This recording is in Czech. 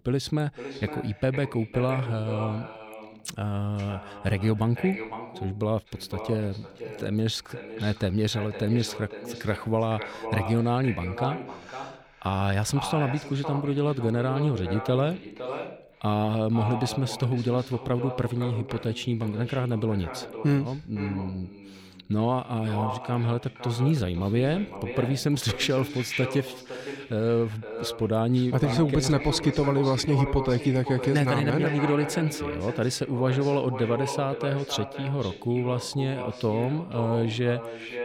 jsme, jako IPB koupila uh, uh, Regiobanku, což byla v podstatě téměř, ne téměř, ale téměř zkra- zkra- zkrachovala regionální banka. A já jsem dostal nabídku, že tam budu dělat generálního ředitele. A mohli bychom z toho udělat opravdu první hypotéční bank. Tenkrát nebylo nic. Hmm. No? No, a, a já říkám, hele, tak to zní zajímavě. Poprvé jsem slyšel v podstatě v, v spodání. A ty se vůbec neposkytovali vlastně hypotéky, tak jak je známe? Ne, známen. tady neměl nikdo licenci. Jo? Tady se uvažovalo od 93. roku vlastně o tom, že